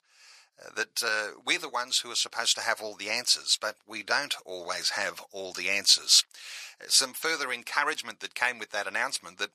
Uh, that uh, we're the ones who are supposed to have all the answers but we don't always have all the answers uh, some further encouragement that came with that announcement that